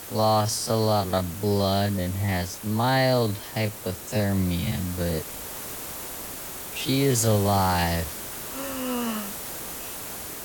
lost a lot of blood and has mild hypothermia, but she is alive.